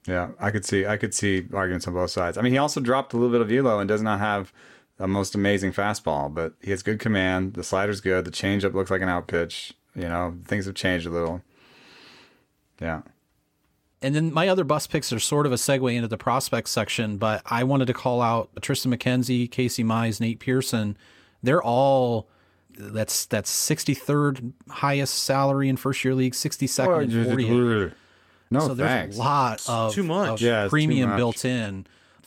Yeah, I could see I could see arguments on both sides. I mean he also dropped a little bit of ELO and does not have a most amazing fastball, but he has good command. The slider's good. The changeup looks like an out pitch. You know, things have changed a little. Yeah. And then my other bus picks are sort of a segue into the prospects section, but I wanted to call out Tristan McKenzie, Casey Mize, Nate Pearson. They're all that's that's sixty third highest salary in first year league, sixty-second forty. No, so thanks. there's a lot of, too much. of yeah, premium too much. built in